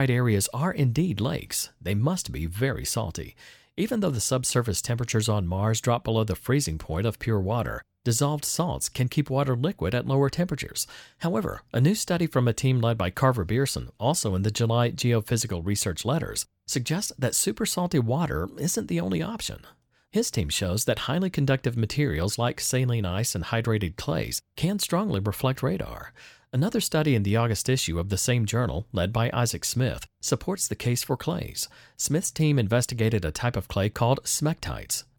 areas are indeed lakes, they must be very salty. Even though the subsurface temperatures on Mars drop below the freezing point of pure water, dissolved salts can keep water liquid at lower temperatures. However, a new study from a team led by Carver Beerson, also in the July Geophysical Research Letters, suggests that super salty water isn't the only option. His team shows that highly conductive materials like saline ice and hydrated clays can strongly reflect radar. Another study in the August issue of the same journal, led by Isaac Smith, supports the case for clays. Smith's team investigated a type of clay called smectites,